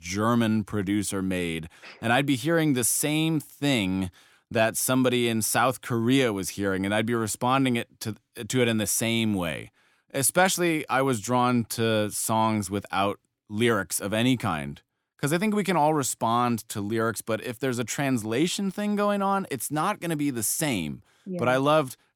german producer made and i'd be hearing the same thing that somebody in south korea was hearing and i'd be responding it to to it in the same way especially i was drawn to songs without lyrics of any kind cuz i think we can all respond to lyrics but if there's a translation thing going on it's not going to be the same but I loved